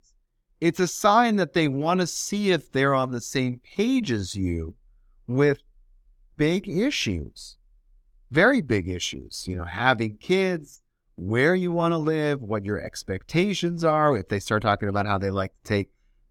it's a sign that they want to see if they're on the same page as you with big issues very big issues you know having kids where you want to live, what your expectations are. If they start talking about how they like to take